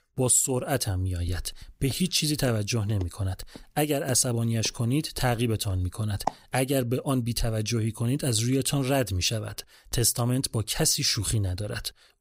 با سرعت هم میاید. به هیچ چیزی توجه نمی کند، اگر عصبانیش کنید تغییبتان می کند، اگر به آن بی توجهی کنید از رویتان رد می شود، تستامنت با کسی شوخی ندارد،